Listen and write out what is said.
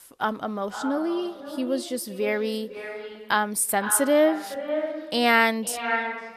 um, emotionally. He was just very um, sensitive, and